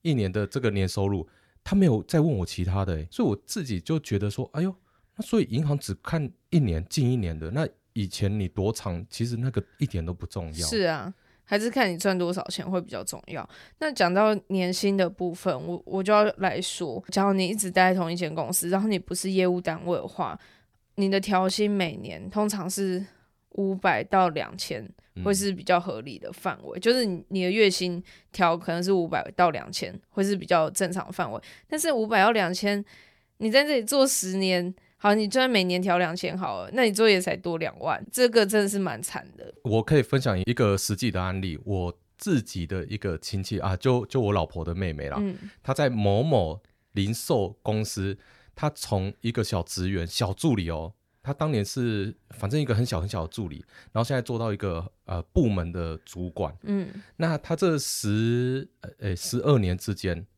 一年的这个年收入，他没有再问我其他的、欸，所以我自己就觉得说，哎呦，那所以银行只看一年近一年的，那以前你多长其实那个一点都不重要。是啊。还是看你赚多少钱会比较重要。那讲到年薪的部分，我我就要来说，假如你一直待在同一间公司，然后你不是业务单位的话，你的调薪每年通常是五百到两千，会是比较合理的范围、嗯。就是你的月薪调可能是五百到两千，会是比较正常范围。但是五百到两千，你在这里做十年。好，你就算每年调两千好了，那你做也才多两万，这个真的是蛮惨的。我可以分享一个实际的案例，我自己的一个亲戚啊，就就我老婆的妹妹啦，她、嗯、在某某零售公司，她从一个小职员、小助理哦，她当年是反正一个很小很小的助理，然后现在做到一个呃部门的主管。嗯，那她这十呃十二年之间，嗯